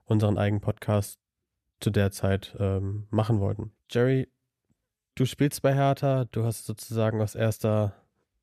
unseren eigenen Podcast zu der Zeit ähm, machen wollten. Jerry, du spielst bei Hertha, du hast sozusagen aus erster,